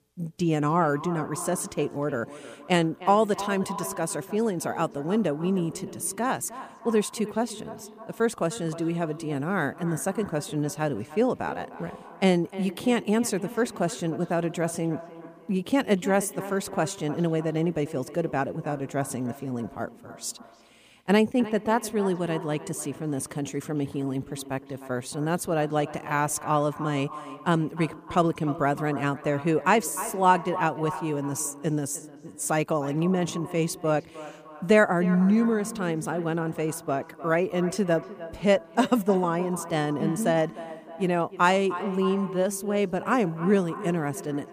DNR, or do not resuscitate order, and all the time to discuss our feelings are out the window. We need to discuss. Well, there's two questions. The first question is, do we have a DNR, and the second question is, how do we feel about it? Right. And you can't answer the first question without addressing. You can't address the first question in a way that anybody feels good about it without addressing the feeling part first, and I think that that's really what I'd like to see from this country from a healing perspective first. And that's what I'd like to ask all of my um, Republican brethren out there who I've slogged it out with you in this in this cycle. And you mentioned Facebook. There are numerous times I went on Facebook right into the pit of the lion's den and mm-hmm. said. You know, I lean this way, but I am really interested in